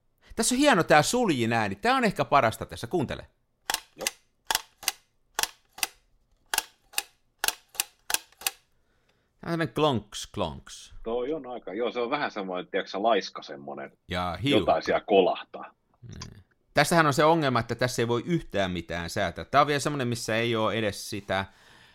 Tässä on hieno tämä suljin ääni, tämä on ehkä parasta tässä, kuuntele. Tämä on Toi klonks, klonks. Toi on aika, joo, se on vähän semmoinen tiiäksä, laiska semmoinen, ja jotain siellä kolahtaa. Näin. Tässähän on se ongelma, että tässä ei voi yhtään mitään säätää. Tämä on vielä semmoinen, missä ei ole edes sitä